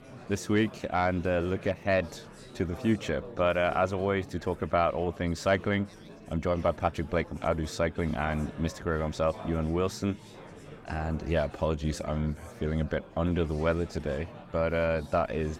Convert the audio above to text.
this week, and uh, look ahead to the future. But uh, as always, to talk about all things cycling, I'm joined by Patrick Blake of Aldous Cycling and Mr. Gregor himself, Ewan Wilson. And yeah, apologies, I'm feeling a bit under the weather today, but uh, that is